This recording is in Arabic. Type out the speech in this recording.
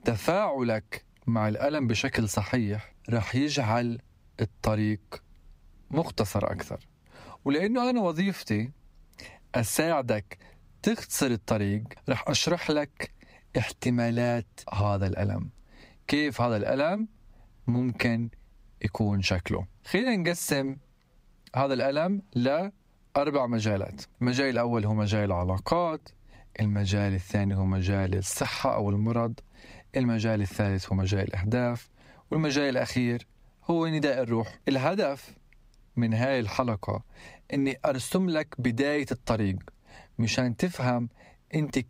تفاعلك مع الالم بشكل صحيح رح يجعل الطريق مختصر اكثر ولانه انا وظيفتي اساعدك تختصر الطريق رح اشرح لك احتمالات هذا الالم كيف هذا الالم ممكن يكون شكله خلينا نقسم هذا الالم لاربع مجالات مجال الاول هو مجال العلاقات المجال الثاني هو مجال الصحة أو المرض، المجال الثالث هو مجال الأهداف، والمجال الأخير هو نداء الروح. الهدف من هذه الحلقة إني أرسم لك بداية الطريق مشان تفهم أنت